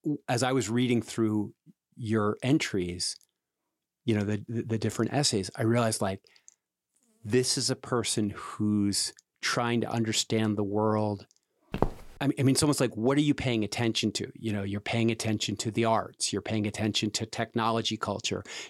as I was reading through your entries you know the, the the different essays I realized like this is a person who's Trying to understand the world. I mean, it's almost like what are you paying attention to? You know, you're paying attention to the arts, you're paying attention to technology culture,